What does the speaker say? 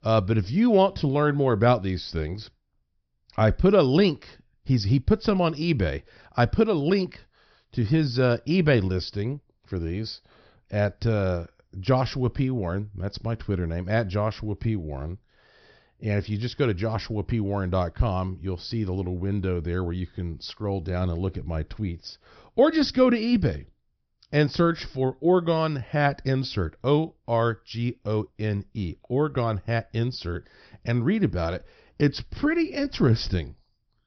but if you want to learn more about these things, I put a link. He's, he puts them on eBay. I put a link to his uh, eBay listing for these at. Uh, Joshua P Warren, that's my Twitter name at Joshua P Warren, and if you just go to Joshua P Warren you'll see the little window there where you can scroll down and look at my tweets, or just go to eBay and search for Oregon hat insert O R G O N E Oregon hat insert and read about it. It's pretty interesting.